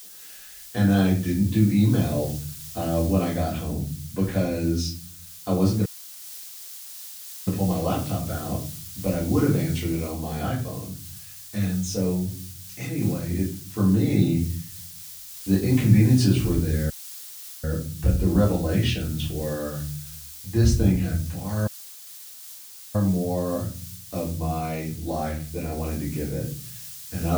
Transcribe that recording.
and I didn't do email uh, when I got home because I wasn't going to pull my laptop out but I would have answered it on my iPhone and so anyway it for me the inconveniences were there but the revelations were this thing had far more of my life than i wanted to give it and i